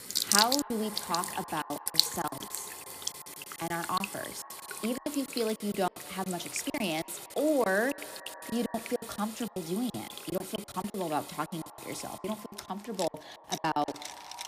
How do we talk about ourselves and our offers? Even if you feel like you don't have much experience or you don't feel comfortable doing it. You don't feel comfortable about talking about yourself. You don't feel comfortable about